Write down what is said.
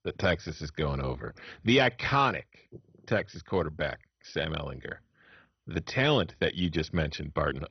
that Texas is going over. The iconic Texas quarterback, Sam Ellinger. The talent that you just mentioned, Barton.